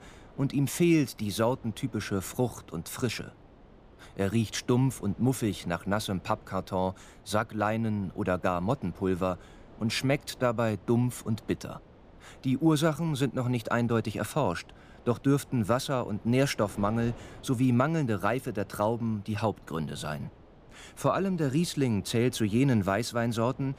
und ihm fehlt die sortentypische frucht und frische er riecht stumpf und muffig nach nassem pappkarton sackleinen oder gar mottenpulver und schmeckt dabei dumpf und bitter die ursachen sind noch nicht eindeutig erforscht doch dürften wasser und nährstoffmangel sowie mangelnde reife der trauben die hauptgründe sein vor allem der riesling zählt zu jenen weißweinsorten